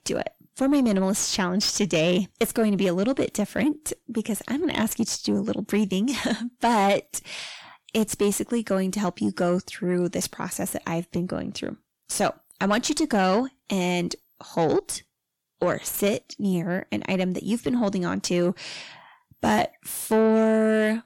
do it. For my minimalist challenge today, it's going to be a little bit different because I'm going to ask you to do a little breathing, but it's basically going to help you go through this process that I've been going through. So, I want you to go and hold or sit near an item that you've been holding on to, but for